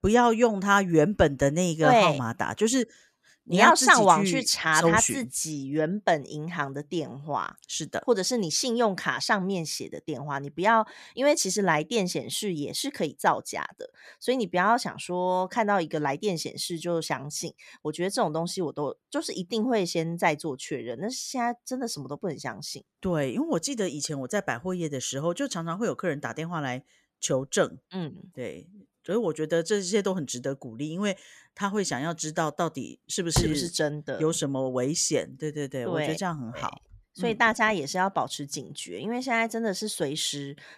不要用他原本的那个号码打，就是。你要,你要上网去查他自己原本银行的电话，是的，或者是你信用卡上面写的电话，你不要，因为其实来电显示也是可以造假的，所以你不要想说看到一个来电显示就相信。我觉得这种东西我都就是一定会先再做确认，那现在真的什么都不能相信。对，因为我记得以前我在百货业的时候，就常常会有客人打电话来求证，嗯，对。所以我觉得这些都很值得鼓励，因为他会想要知道到底是不是,是不是真的，有什么危险？对对对，对我觉得这样很好、嗯。所以大家也是要保持警觉，因为现在真的是随时